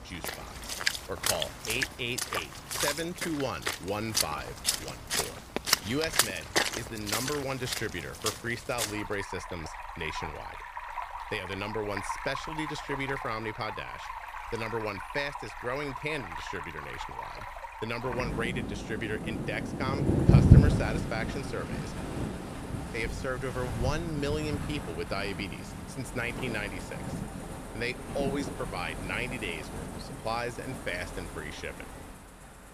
juicebox or call 888 721 one, four. US Med is the number one distributor for freestyle Libre systems nationwide. They are the number one specialty distributor for Omnipod Dash, the number one fastest growing tandem distributor nationwide, the number one rated distributor in Dexcom customer satisfaction surveys. They have served over 1 million people with diabetes since 1996, and they always provide 90 days worth of supplies and fast and free shipping.